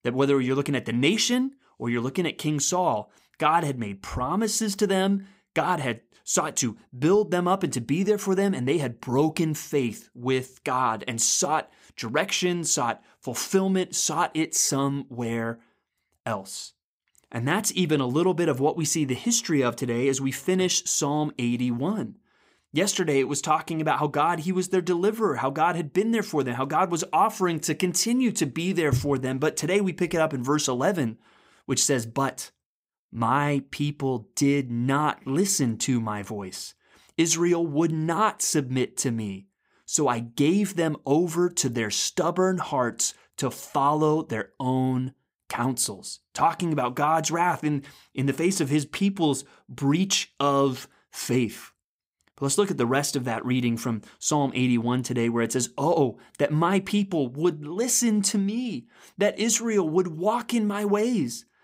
That whether you're looking at the nation or you're looking at King Saul, God had made promises to them. God had sought to build them up and to be there for them, and they had broken faith with God and sought direction, sought fulfillment, sought it somewhere else. And that's even a little bit of what we see the history of today as we finish Psalm 81. Yesterday, it was talking about how God, He was their deliverer, how God had been there for them, how God was offering to continue to be there for them. But today, we pick it up in verse 11, which says, But. My people did not listen to my voice. Israel would not submit to me. So I gave them over to their stubborn hearts to follow their own counsels. Talking about God's wrath in, in the face of his people's breach of faith. But let's look at the rest of that reading from Psalm 81 today, where it says, Oh, that my people would listen to me, that Israel would walk in my ways.